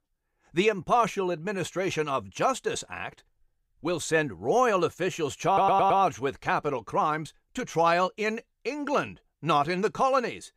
The impartial administration of Justice Act, Will send royal officials charged with capital crimes to trial in England, not in the colonies,